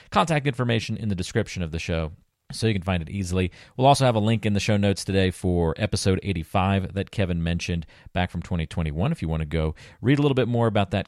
contact information in the description of the show. So, you can find it easily. We'll also have a link in the show notes today for episode 85 that Kevin mentioned back from 2021. If you want to go read a little bit more about that